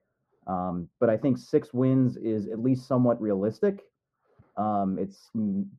but I think six wins is at least somewhat realistic. Um, it's